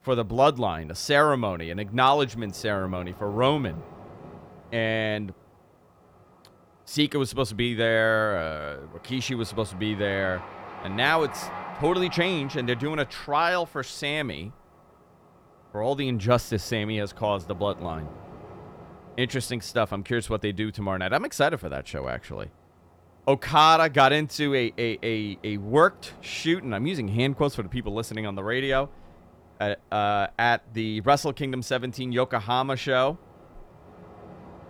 for the Bloodline, a ceremony, an acknowledgement ceremony for Roman, and Sika was supposed to be there. Uh, Rakishi was supposed to be there, and now it's totally changed. And they're doing a trial for Sammy for all the injustice Sammy has caused the Bloodline. Interesting stuff. I'm curious what they do tomorrow night. I'm excited for that show actually. Okada got into a a, a, a worked shoot, and I'm using hand quotes for the people listening on the radio. Uh, at the Wrestle Kingdom 17 Yokohama show.